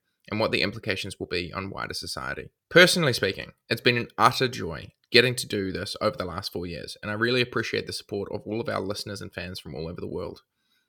and what the implications will be on wider society. personally speaking, it's been an utter joy getting to do this over the last four years, and i really appreciate the support of all of our listeners and fans from all over the world.